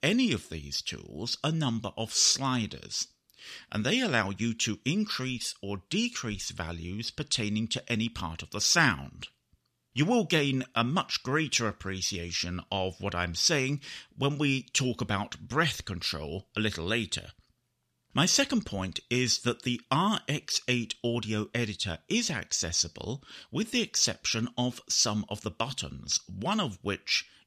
any of these tools a number of sliders and they allow you to increase or decrease values pertaining to any part of the sound. You will gain a much greater appreciation of what I'm saying when we talk about breath control a little later. My second point is that the RX8 audio editor is accessible with the exception of some of the buttons, one of which